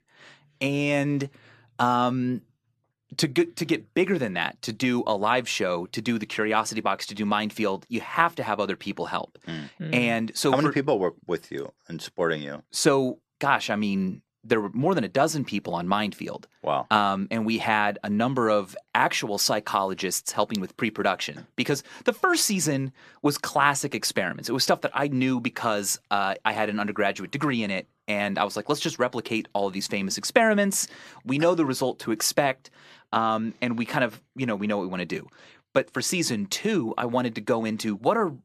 And. Um, to get to get bigger than that to do a live show to do the curiosity box to do Mindfield, You have to have other people help mm-hmm. And so how for, many people work with you and supporting you so gosh, I mean there were more than a dozen people on Mindfield. Wow! Um, and we had a number of actual psychologists helping with pre-production because the first season was classic experiments. It was stuff that I knew because uh, I had an undergraduate degree in it, and I was like, let's just replicate all of these famous experiments. We know the result to expect, um, and we kind of, you know, we know what we want to do. But for season two, I wanted to go into what are